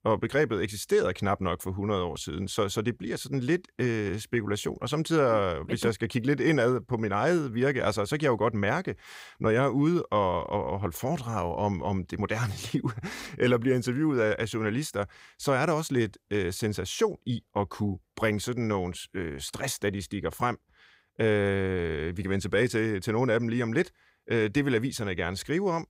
Og begrebet eksisterede knap nok for 100 år siden, så, så det bliver sådan lidt øh, spekulation. Og samtidig, hvis jeg skal kigge lidt indad på min eget virke, altså så kan jeg jo godt mærke, når jeg er ude og, og, og holde foredrag om, om det moderne liv, eller bliver interviewet af, af journalister, så er der også lidt øh, sensation i at kunne bringe sådan nogle øh, stressstatistikker frem. Øh, vi kan vende tilbage til, til nogle af dem lige om lidt det vil aviserne gerne skrive om.